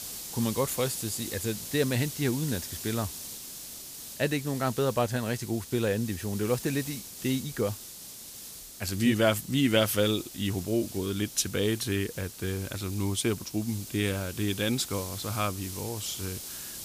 kunne man godt fristes til altså det at med at hente de her udenlandske spillere. Er det ikke nogle gange bedre at bare at tage en rigtig god spiller i anden division? Det er jo også det, det, det, I gør? Altså vi er, vi er i hvert fald i Hobro gået lidt tilbage til, at øh, altså, nu ser jeg på truppen, det er, det er dansker, og så har vi vores